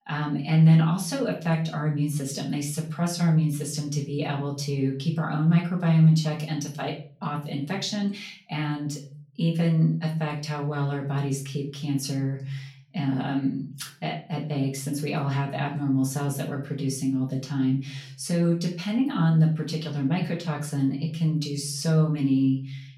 and then also affect our immune system. They suppress our immune system to be able to keep our own microbiome in check and to fight off infection and even affect how well our bodies keep cancer um, at, at bay since we all have abnormal cells that we're producing all the time so depending on the particular mycotoxin it can do so many